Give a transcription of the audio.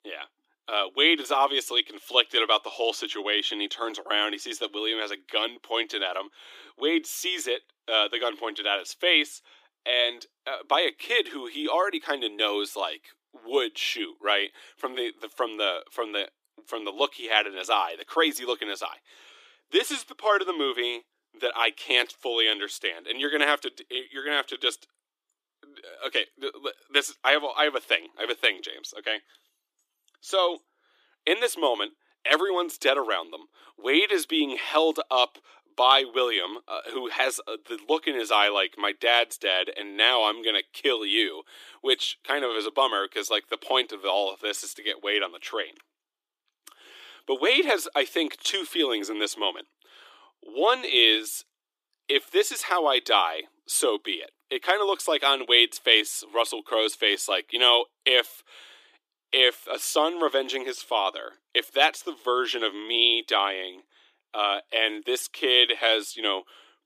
Yeah. Uh, Wade is obviously conflicted about the whole situation. He turns around. He sees that William has a gun pointed at him. Wade sees it—the uh, gun pointed at his face—and uh, by a kid who he already kind of knows, like would shoot, right? From the, the from the from the from the look he had in his eye, the crazy look in his eye. This is the part of the movie that I can't fully understand. And you're going to have to you're going to have to just okay, this I have a, I have a thing. I have a thing, James, okay? So, in this moment, everyone's dead around them. Wade is being held up by William uh, who has the look in his eye like my dad's dead and now I'm going to kill you, which kind of is a bummer cuz like the point of all of this is to get Wade on the train. But Wade has I think two feelings in this moment. One is, if this is how I die, so be it. It kind of looks like on Wade's face, Russell Crowe's face, like you know, if if a son revenging his father, if that's the version of me dying, uh, and this kid has you know